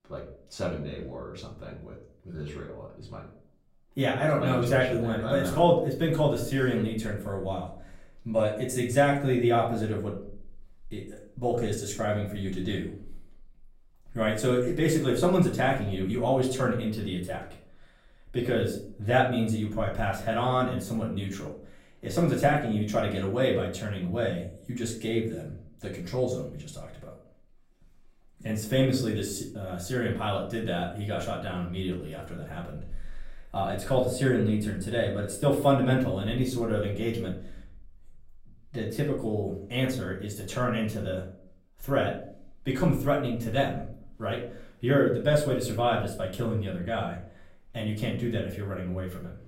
like Seven Day War or something with, with Israel is my yeah I don't know exactly there. when but it's know. called it's been called a Syrian lead turn for a while but it's exactly the opposite of what it, Bolka is describing for you to do right so it, basically if someone's attacking you you always turn into the attack because that means that you probably pass head on and somewhat neutral if someone's attacking you, you try to get away by turning away you just gave them the control zone we just talked about. And famously, this uh, Syrian pilot did that. He got shot down immediately after that happened. Uh, it's called the Syrian lead turn today, but it's still fundamental in any sort of engagement. The typical answer is to turn into the threat, become threatening to them. Right? you the best way to survive is by killing the other guy, and you can't do that if you're running away from him.